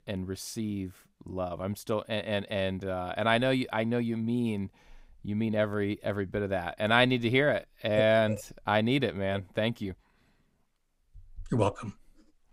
and receive love. I'm still and and and, uh, and I know you. I know you mean, you mean every every bit of that. And I need to hear it. And I need it, man. Thank you. You're welcome.